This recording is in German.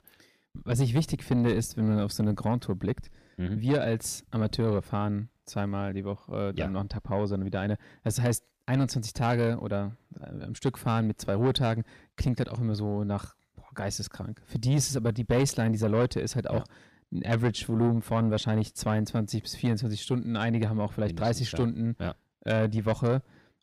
Was ich wichtig finde, ist, wenn man auf so eine Grand Tour blickt, mhm. wir als Amateure fahren zweimal die Woche, dann ja. noch einen Tag Pause und wieder eine. Das heißt, 21 Tage oder am Stück fahren mit zwei Ruhetagen, Klingt halt auch immer so nach boah, geisteskrank. Für die ist es aber die Baseline dieser Leute ist halt auch ja. ein Average-Volumen von wahrscheinlich 22 bis 24 Stunden. Einige haben auch vielleicht ja, 30 Stunden ja. äh, die Woche.